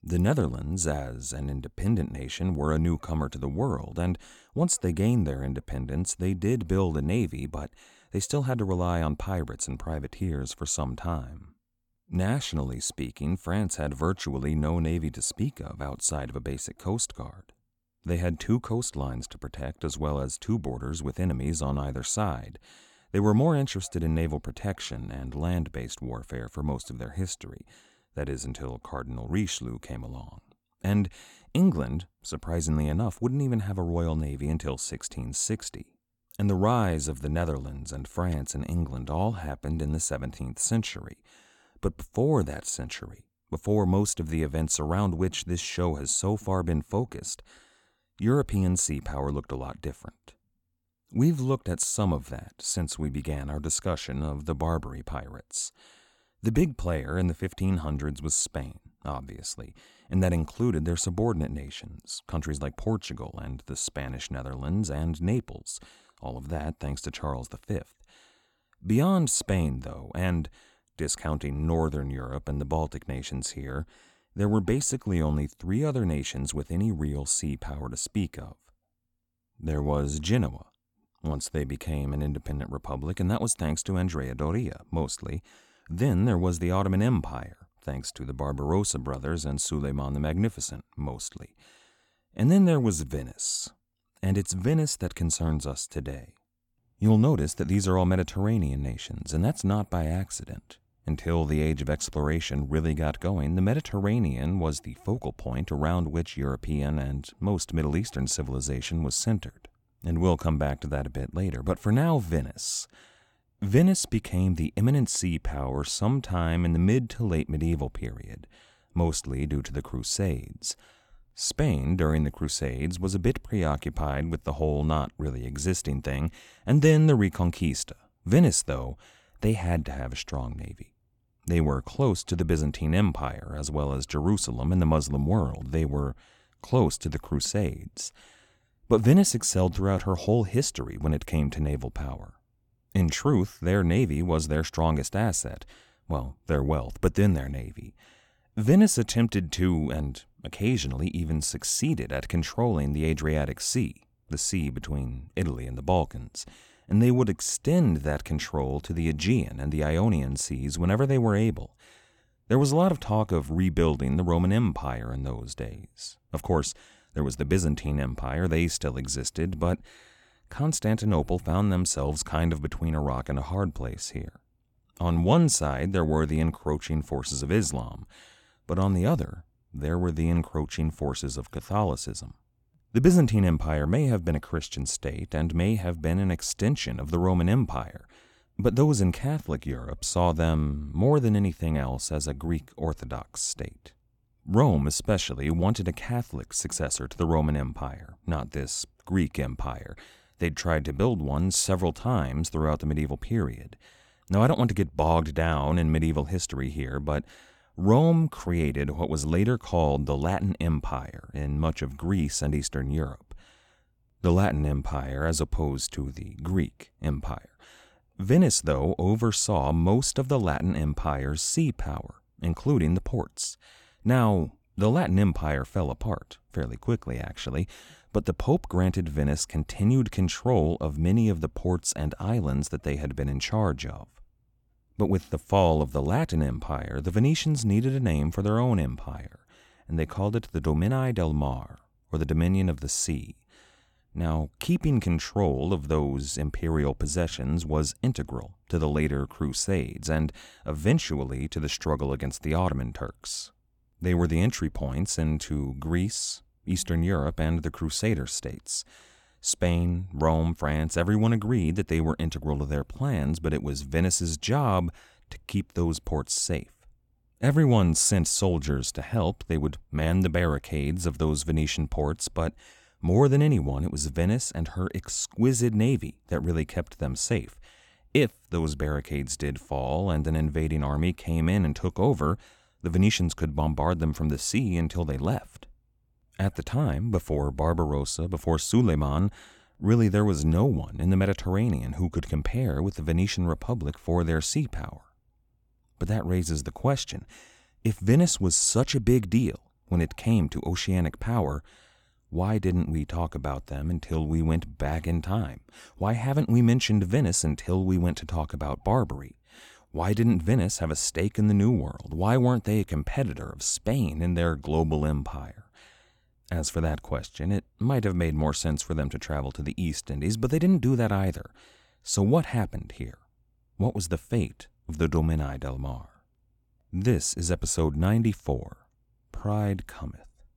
The Netherlands, as an independent nation, were a newcomer to the world, and once they gained their independence, they did build a navy, but they still had to rely on pirates and privateers for some time. Nationally speaking France had virtually no navy to speak of outside of a basic coast guard they had two coastlines to protect as well as two borders with enemies on either side they were more interested in naval protection and land-based warfare for most of their history that is until cardinal richelieu came along and england surprisingly enough wouldn't even have a royal navy until 1660 and the rise of the netherlands and france and england all happened in the 17th century but before that century, before most of the events around which this show has so far been focused, European sea power looked a lot different. We've looked at some of that since we began our discussion of the Barbary pirates. The big player in the 1500s was Spain, obviously, and that included their subordinate nations, countries like Portugal and the Spanish Netherlands and Naples, all of that thanks to Charles V. Beyond Spain, though, and. Discounting Northern Europe and the Baltic nations here, there were basically only three other nations with any real sea power to speak of. There was Genoa, once they became an independent republic, and that was thanks to Andrea Doria, mostly. Then there was the Ottoman Empire, thanks to the Barbarossa brothers and Suleiman the Magnificent, mostly. And then there was Venice, and it's Venice that concerns us today. You'll notice that these are all Mediterranean nations, and that's not by accident. Until the age of exploration really got going, the Mediterranean was the focal point around which European and most Middle Eastern civilization was centered. And we'll come back to that a bit later. But for now, Venice. Venice became the eminent sea power sometime in the mid to late medieval period, mostly due to the Crusades. Spain, during the Crusades, was a bit preoccupied with the whole not really existing thing, and then the Reconquista. Venice, though, they had to have a strong navy. They were close to the Byzantine Empire as well as Jerusalem and the Muslim world. They were close to the Crusades. But Venice excelled throughout her whole history when it came to naval power. In truth, their navy was their strongest asset well, their wealth, but then their navy. Venice attempted to, and occasionally even succeeded, at controlling the Adriatic Sea, the sea between Italy and the Balkans. And they would extend that control to the Aegean and the Ionian seas whenever they were able. There was a lot of talk of rebuilding the Roman Empire in those days. Of course, there was the Byzantine Empire. They still existed. But Constantinople found themselves kind of between a rock and a hard place here. On one side, there were the encroaching forces of Islam. But on the other, there were the encroaching forces of Catholicism. The Byzantine Empire may have been a Christian state and may have been an extension of the Roman Empire, but those in Catholic Europe saw them more than anything else as a Greek Orthodox state. Rome especially wanted a Catholic successor to the Roman Empire, not this Greek Empire. They'd tried to build one several times throughout the medieval period. Now I don't want to get bogged down in medieval history here, but... Rome created what was later called the Latin Empire in much of Greece and Eastern Europe. The Latin Empire as opposed to the Greek Empire. Venice, though, oversaw most of the Latin Empire's sea power, including the ports. Now, the Latin Empire fell apart, fairly quickly, actually, but the Pope granted Venice continued control of many of the ports and islands that they had been in charge of. But with the fall of the Latin Empire, the Venetians needed a name for their own empire, and they called it the Domini del Mar, or the Dominion of the Sea. Now, keeping control of those imperial possessions was integral to the later Crusades and eventually to the struggle against the Ottoman Turks. They were the entry points into Greece, Eastern Europe, and the Crusader States. Spain, Rome, France, everyone agreed that they were integral to their plans, but it was Venice's job to keep those ports safe. Everyone sent soldiers to help. They would man the barricades of those Venetian ports, but more than anyone, it was Venice and her exquisite navy that really kept them safe. If those barricades did fall and an invading army came in and took over, the Venetians could bombard them from the sea until they left. At the time, before Barbarossa, before Suleiman, really there was no one in the Mediterranean who could compare with the Venetian Republic for their sea power. But that raises the question: if Venice was such a big deal when it came to oceanic power, why didn't we talk about them until we went back in time? Why haven't we mentioned Venice until we went to talk about Barbary? Why didn't Venice have a stake in the New World? Why weren't they a competitor of Spain in their global empire? As for that question, it might have made more sense for them to travel to the East Indies, but they didn't do that either. So, what happened here? What was the fate of the Domini del Mar? This is episode 94 Pride Cometh.